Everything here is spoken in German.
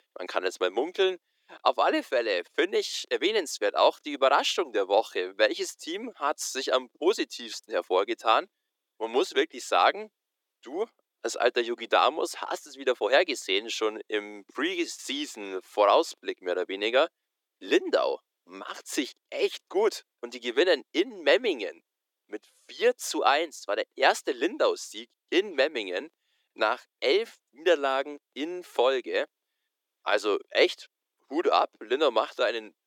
Man kann jetzt mal munkeln. Auf alle Fälle finde ich erwähnenswert auch die Überraschung der Woche. Welches Team hat sich am positivsten hervorgetan? Man muss wirklich sagen, du... Als alter Jugidamus hast es wieder vorhergesehen, schon im Pre-Season Vorausblick mehr oder weniger. Lindau macht sich echt gut und die gewinnen in Memmingen mit 4 zu 1. war der erste Lindau-Sieg in Memmingen nach elf Niederlagen in Folge. Also echt Hut ab. Lindau macht da einen